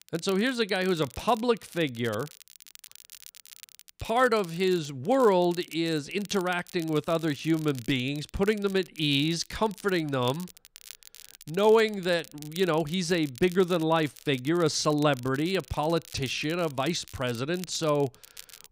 And so here's a guy who's a public figure. Part of his world is interacting with other human beings, putting them at ease, comforting them, knowing that, you know, he's a bigger than life figure, a celebrity, a politician, a vice president. So